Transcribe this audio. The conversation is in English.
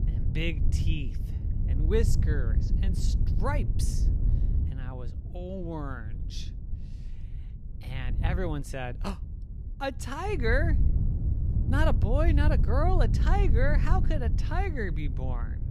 and big teeth and whiskers and stripes, and I was orange. And everyone said, Oh, a tiger, not a boy, not a girl, a tiger. How could a tiger be born?